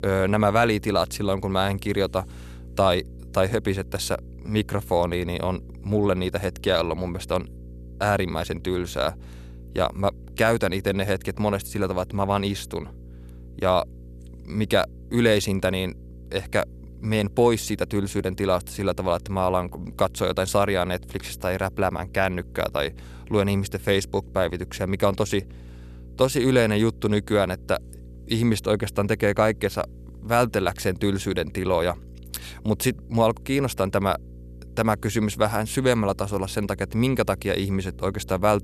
ö, nämä välitilat silloin, kun mä en kirjoita tai, tai höpiset tässä mikrofoniin, niin on mulle niitä hetkiä, jolloin mun mielestä on äärimmäisen tylsää, ja mä käytän itse ne hetket monesti sillä tavalla, että mä vaan istun, ja mikä yleisintä, niin ehkä en pois siitä tylsyyden tilasta sillä tavalla, että mä alan katsoa jotain sarjaa Netflixistä tai räpläämään kännykkää tai luen ihmisten Facebook-päivityksiä, mikä on tosi, tosi yleinen juttu nykyään, että ihmiset oikeastaan tekee kaikkea vältelläkseen tylsyyden tiloja. Mutta sitten mua alkoi kiinnostaa tämä, tämä kysymys vähän syvemmällä tasolla sen takia, että minkä takia ihmiset oikeastaan